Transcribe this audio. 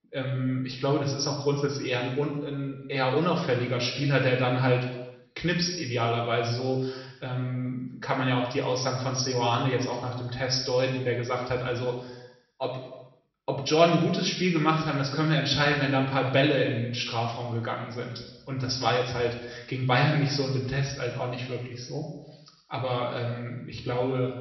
Ich glaube, das ist auch grundsätzlich eher ein, ein eher unauffälliger Spieler, der dann halt knipst idealerweise so ähm, kann man ja auch die Aussagen von Seoane jetzt auch nach dem Test deuten der gesagt hat also ob, ob Jordan ein gutes Spiel gemacht haben das können wir entscheiden wenn da ein paar Bälle in den Strafraum gegangen sind und das war jetzt halt gegen Bayern nicht so und im Test halt auch nicht wirklich so aber ähm, ich glaube